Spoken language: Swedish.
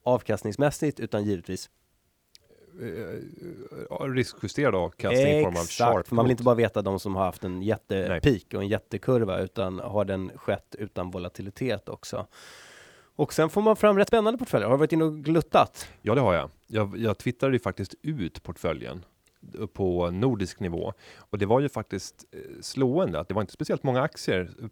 avkastningsmässigt utan givetvis riskjusterad avkastning exakt. i form av sharp. För man vill inte bara veta de som har haft en jättepik och en jättekurva utan har den skett utan volatilitet också. Och sen får man fram rätt spännande portföljer. Har du varit inne och gluttat? Ja, det har jag. Jag, jag twittrade ju faktiskt ut portföljen på nordisk nivå och det var ju faktiskt slående att det var inte speciellt många aktier